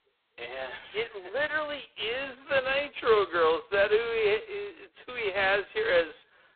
it literally is the Nitro Girls. That who he, It's who he has here as